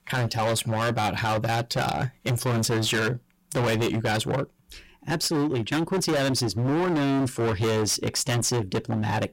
kind of tell us more about how that uh, influences your the way that you guys work? absolutely, john quincy adams is more known for his extensive diplomatic